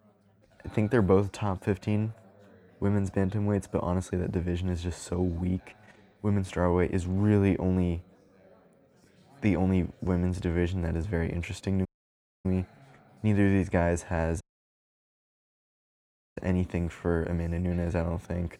a—I think they're both top 15 women's bantamweights, but honestly, that division is just so weak. Women's drawweight is really only the only women's division that is very interesting to me. Neither of these guys has anything for Amanda Nunes, I don't think.